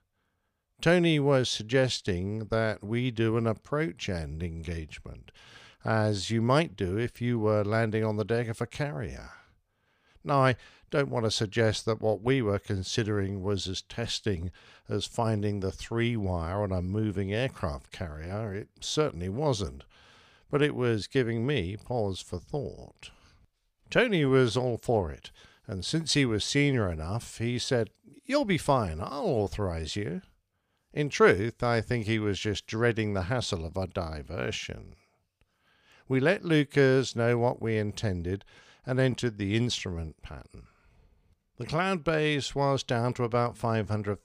Tony was suggesting that we do an approach end engagement. As you might do if you were landing on the deck of a carrier. Now, I don't want to suggest that what we were considering was as testing as finding the three wire on a moving aircraft carrier. It certainly wasn't, but it was giving me pause for thought. Tony was all for it, and since he was senior enough, he said, You'll be fine, I'll authorise you. In truth, I think he was just dreading the hassle of a diversion we let lucas know what we intended and entered the instrument pattern. the cloud base was down to about 500